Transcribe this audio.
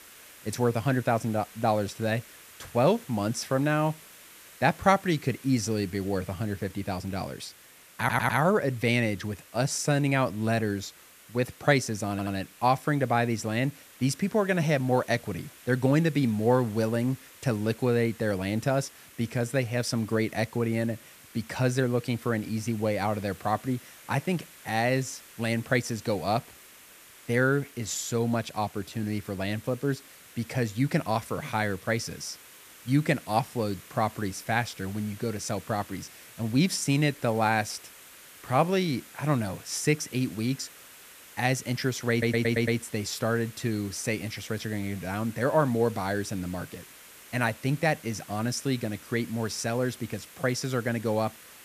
It's worth $100,000 today. 12 months from now, that property could easily be worth $150,000. Our advantage with us sending out letters. With prices on it, offering to buy these land, these people are gonna have more equity. They're going to be more willing to liquidate their land to us because they have some great equity in it, because they're looking for an easy way out of their property. I think as land prices go up, there is so much opportunity for land flippers because you can offer higher prices. You can offload properties faster when you go to sell properties. And we've seen it the last probably, I don't know, six, eight weeks as interest rates they started to say interest rates are going to go down there are more buyers in the market and i think that is honestly going to create more sellers because prices are going to go up